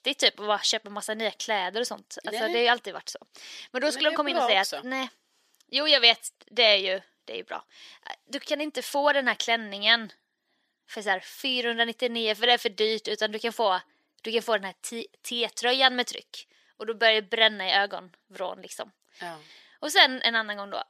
typ. Att bara köpa massa nya kläder och sånt. Alltså, det har ju alltid varit så. Men då Men skulle de komma in och säga också. att, nej. Jo, jag vet, det är ju... Är ju bra. Du kan inte få den här klänningen för så här 499 för det är för dyrt utan du kan få, du kan få den här t- T-tröjan med tryck. Och då börjar det bränna i ögonvrån. Liksom. Ja. Och sen en annan gång då.